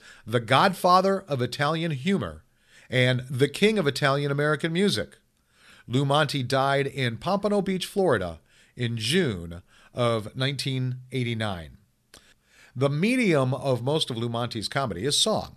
the godfather of Italian humor and the king of Italian American music. Lumonti died in Pompano Beach, Florida, in June of 1989. The medium of most of Lumonti's comedy is song,